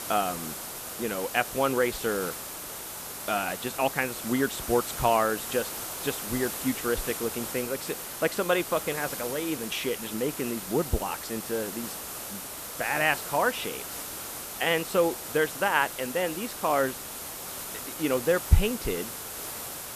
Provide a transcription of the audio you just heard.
um you know f1 racer uh just all kinds of weird sports cars just just weird futuristic looking things like like somebody fucking has like a lathe and shit and just making these wood blocks into these badass car shapes and so there's that and then these cars you know they're painted